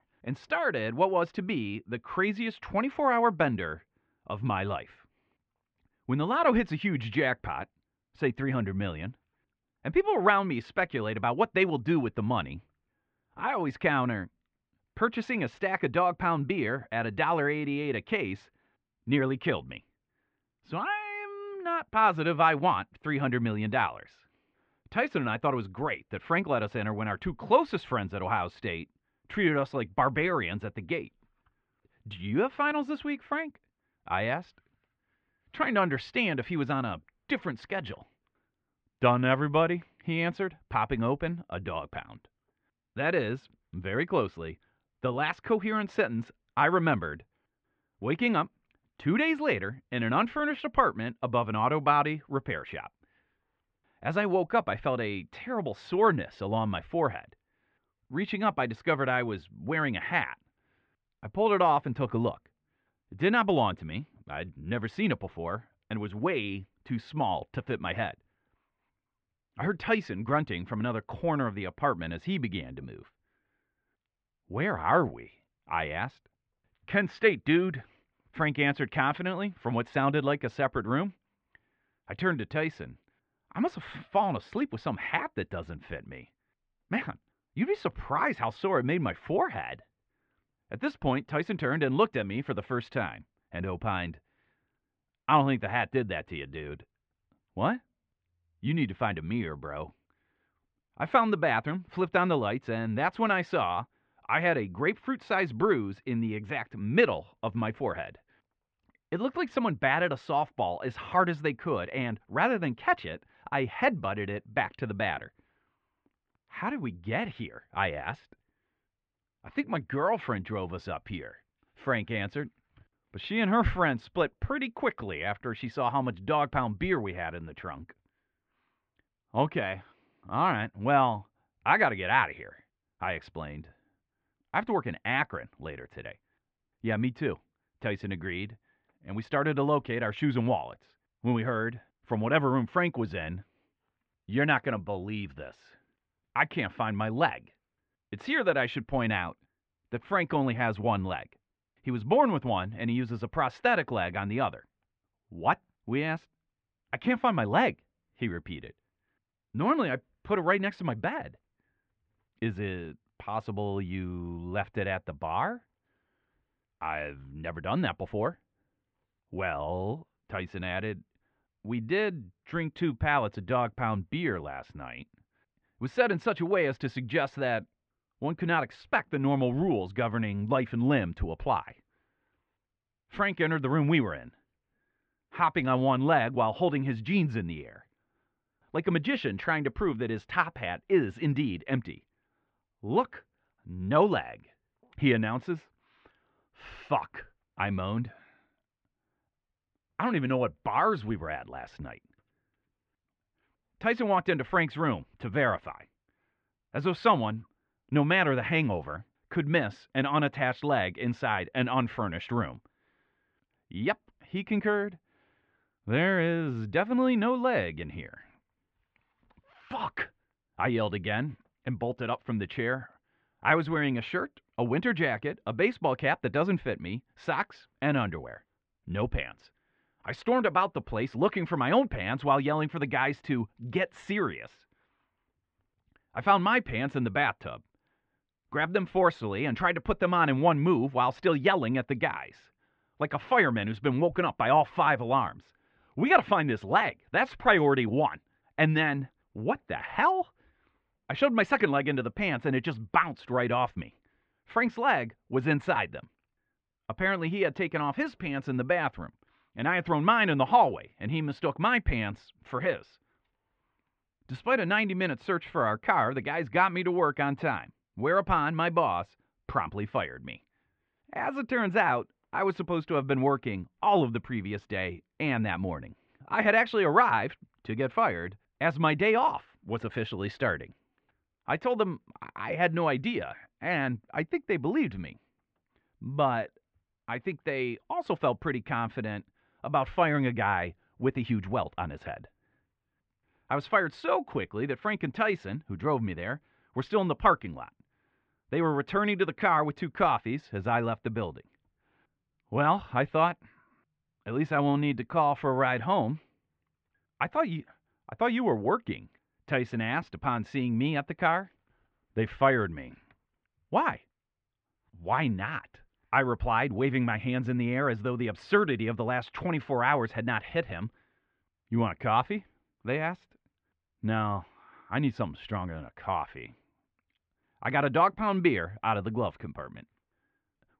and started what was to be the craziest 24-hour bender of my life when the lotto hits a huge jackpot say 300 million and people around me speculate about what they will do with the money i always counter purchasing a stack of dog pound beer at a dollar 88 a case nearly killed me so i not positive I want three hundred million dollars. Tyson and I thought it was great that Frank let us enter when our two closest friends at Ohio State treated us like barbarians at the gate. Do you have finals this week, Frank? I asked. Trying to understand if he was on a different schedule. Done, everybody, he answered, popping open a dog pound. That is, very closely, the last coherent sentence I remembered. Waking up. Two days later, in an unfurnished apartment above an auto body repair shop. As I woke up, I felt a terrible soreness along my forehead. Reaching up, I discovered I was wearing a hat. I pulled it off and took a look. It did not belong to me, I'd never seen it before, and it was way too small to fit my head. I heard Tyson grunting from another corner of the apartment as he began to move. Where are we? I asked. Kent State, dude. Frank answered confidently from what sounded like a separate room. I turned to Tyson. I must have fallen asleep with some hat that doesn't fit me. Man, you'd be surprised how sore it made my forehead. At this point, Tyson turned and looked at me for the first time and opined, I don't think the hat did that to you, dude. What? You need to find a mirror, bro. I found the bathroom, flipped on the lights, and that's when I saw I had a grapefruit sized bruise in the exact middle of my forehead. It looked like someone batted a softball as hard as they could, and rather than catch it, I headbutted it back to the batter. How did we get here? I asked. I think my girlfriend drove us up here, Frank answered. But she and her friend split pretty quickly after she saw how much dog pound beer we had in the trunk. Okay, alright, well, I gotta get out of here, I explained. I have to work in Akron later today. Yeah, me too, Tyson agreed. And we started to locate our shoes and wallets when we heard from whatever room Frank was in, You're not going to believe this. I can't find my leg. It's here that I should point out that Frank only has one leg. He was born with one and he uses a prosthetic leg on the other. What? We asked. I can't find my leg, he repeated. Normally I put it right next to my bed. Is it possible you left it at the bar? I've never done that before. Well, Tyson added, we did drink two pallets of dog pound beer last night. It was said in such a way as to suggest that one could not expect the normal rules governing life and limb to apply. Frank entered the room we were in, hopping on one leg while holding his jeans in the air, like a magician trying to prove that his top hat is indeed empty. Look, no leg, he announces. Fuck, I moaned. I don't even know what bars we were at last night. Tyson walked into Frank's room to verify. As though someone, no matter the hangover, could miss an unattached leg inside an unfurnished room. Yep, he concurred. There is definitely no leg in here. Fuck, I yelled again and bolted up from the chair. I was wearing a shirt, a winter jacket, a baseball cap that doesn't fit me, socks, and underwear. No pants. I stormed about the place looking for my own pants while yelling for the guys to get serious. I found my pants in the bathtub, grabbed them forcibly, and tried to put them on in one move while still yelling at the guys, like a fireman who's been woken up by all five alarms. We gotta find this leg. That's priority one. And then, what the hell? I shoved my second leg into the pants and it just bounced right off me. Frank's leg was inside them. Apparently, he had taken off his pants in the bathroom. And I had thrown mine in the hallway, and he mistook my pants for his. Despite a 90 minute search for our car, the guys got me to work on time, whereupon my boss promptly fired me. As it turns out, I was supposed to have been working all of the previous day and that morning. I had actually arrived to get fired as my day off was officially starting. I told them I had no idea, and I think they believed me. But I think they also felt pretty confident about firing a guy with a huge welt on his head. I was fired so quickly that Frank and Tyson, who drove me there, were still in the parking lot. They were returning to the car with two coffees as I left the building. Well, I thought at least I won't need to call for a ride home. I thought you I thought you were working, Tyson asked upon seeing me at the car. They fired me. Why? Why not? I replied, waving my hands in the air as though the absurdity of the last 24 hours had not hit him. You want a coffee? They asked. No, I need something stronger than a coffee. I got a dog pound beer out of the glove compartment.